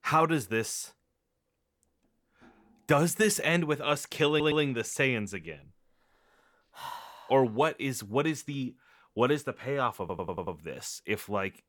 how does this, does this end with us killing the Saiyans again, or what is what is the what is the payoff of this? If like